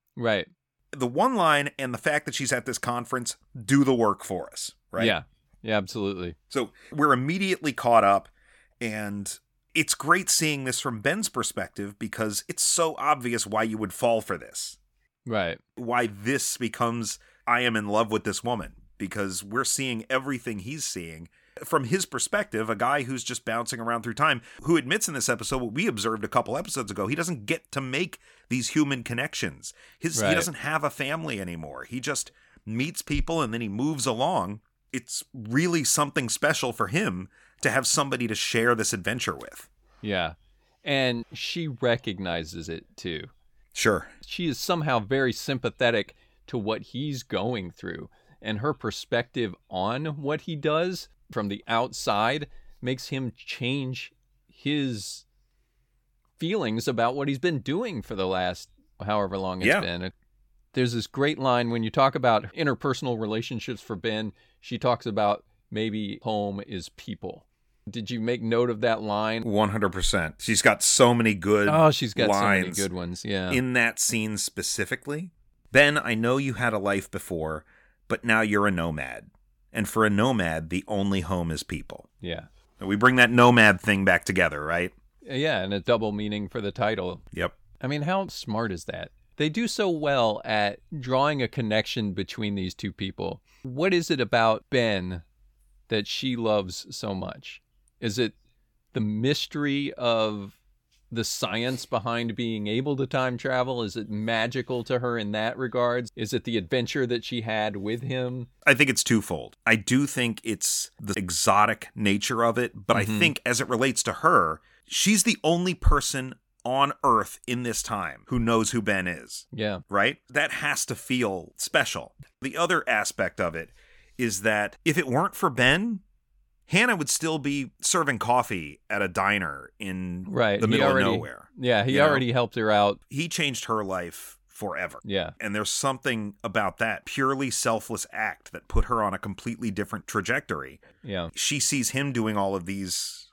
Right. The one line and the fact that she's at this conference do the work for us. Right. Yeah. Yeah, absolutely. So we're immediately caught up and. It's great seeing this from Ben's perspective because it's so obvious why you would fall for this. Right. Why this becomes I am in love with this woman, because we're seeing everything he's seeing from his perspective, a guy who's just bouncing around through time, who admits in this episode what we observed a couple episodes ago, he doesn't get to make these human connections. His right. he doesn't have a family anymore. He just meets people and then he moves along. It's really something special for him. To have somebody to share this adventure with. Yeah. And she recognizes it too. Sure. She is somehow very sympathetic to what he's going through. And her perspective on what he does from the outside makes him change his feelings about what he's been doing for the last however long it's been. There's this great line when you talk about interpersonal relationships for Ben, she talks about maybe home is people. Did you make note of that line? One hundred percent. She's got so many good Oh she's got lines so many good ones, yeah. In that scene specifically. Ben, I know you had a life before, but now you're a nomad. And for a nomad, the only home is people. Yeah. And we bring that nomad thing back together, right? Yeah, and a double meaning for the title. Yep. I mean, how smart is that? They do so well at drawing a connection between these two people. What is it about Ben that she loves so much? is it the mystery of the science behind being able to time travel is it magical to her in that regards is it the adventure that she had with him i think it's twofold i do think it's the exotic nature of it but mm-hmm. i think as it relates to her she's the only person on earth in this time who knows who ben is yeah right that has to feel special the other aspect of it is that if it weren't for ben Hannah would still be serving coffee at a diner in right. the he middle already, of nowhere. Yeah, he already know? helped her out. He changed her life forever. Yeah. And there's something about that purely selfless act that put her on a completely different trajectory. Yeah. She sees him doing all of these